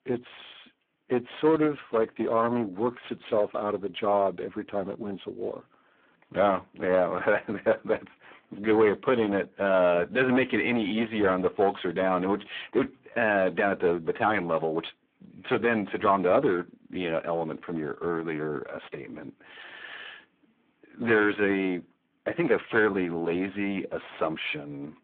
it's, it's sort of like the army works itself out of a job every time it wins a war. Oh, yeah, that's, that's a good way of putting it. Uh, doesn't make it any easier on the folks who're down, which uh, down at the battalion level. Which so then to draw on the other, you know, element from your earlier uh, statement, there's a, I think, a fairly lazy assumption